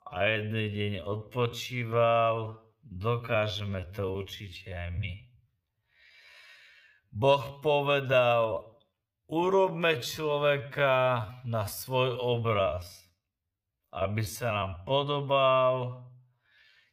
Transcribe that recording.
a jeden deň odpočíval, dokážeme to určite aj my. Boh povedal, urobme človeka na svoj obraz, aby sa nám podobal,